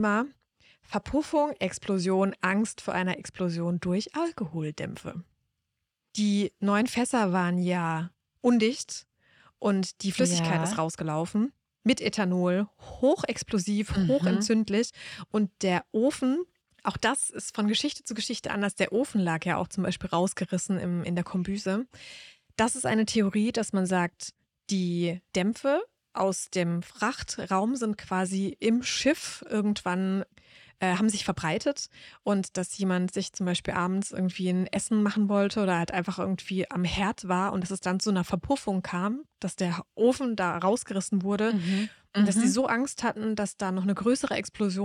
Verpuffung, Explosion, Angst vor einer Explosion durch Alkoholdämpfe. Die neuen Fässer waren ja undicht und die Flüssigkeit ja. ist rausgelaufen mit Ethanol, hochexplosiv, mhm. hochentzündlich und der Ofen. Auch das ist von Geschichte zu Geschichte anders. Der Ofen lag ja auch zum Beispiel rausgerissen im, in der Kombüse. Das ist eine Theorie, dass man sagt, die Dämpfe aus dem Frachtraum sind quasi im Schiff irgendwann haben sich verbreitet und dass jemand sich zum Beispiel abends irgendwie ein Essen machen wollte oder halt einfach irgendwie am Herd war und dass es dann zu einer Verpuffung kam, dass der Ofen da rausgerissen wurde mhm. und dass mhm. sie so Angst hatten, dass da noch eine größere